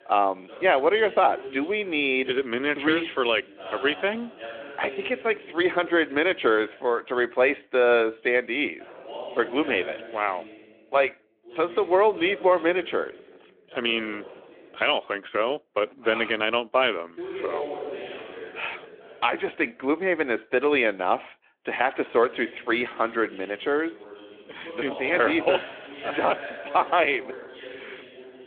um, yeah, what are your thoughts? Do we need? Is it miniatures three, for like everything? I think it's like three hundred miniatures for to replace the standees for Gloomhaven. Wow! Like, does the world need more miniatures? I mean, I don't think so. But then again, I don't buy them, so I just think Gloomhaven is fiddly enough to have to sort through three hundred miniatures. It the standees terrible. are just fine.